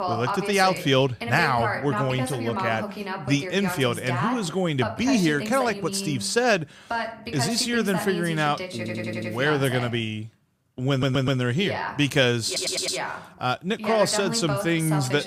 We looked at the outfield. Now we're going to look at the infield and who is going to be here, kind of like what Steve said, is easier than figuring out where they're going to be when they're here because. Uh, nick crawl said some things that